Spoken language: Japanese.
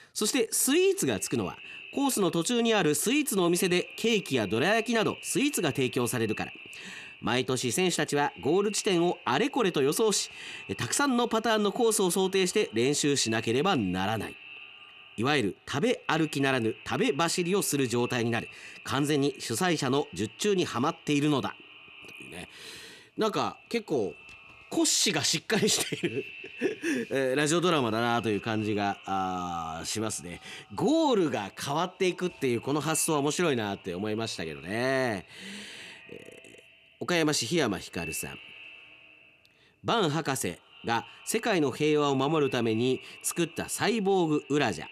そしてスイーツがつくのはコースの途中にあるスイーツのお店でケーキやどら焼きなどスイーツが提供されるから毎年選手たちはゴール地点をあれこれと予想したくさんのパターンのコースを想定して練習しなければならないいわゆる食べ歩きならぬ食べ走りをする状態になる完全に主催者の術中にはまっているのだというね。なんか結構骨子がしっかりしている 、えー、ラジオドラマだなという感じがしますね。ゴールが変わっていくっていう、この発想は面白いなって思いましたけどね。えー、岡山市檜山光さん、バン博士が世界の平和を守るために作ったサイボーグ裏じゃ